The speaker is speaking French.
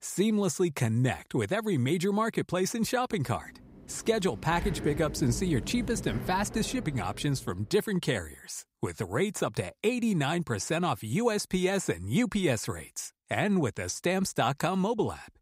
Seamlessly connect with every major marketplace and shopping cart. Schedule package pickups and see your cheapest and fastest shipping options from different carriers, with rates up to 89% off USPS and UPS rates. And with the Stamps.com mobile app,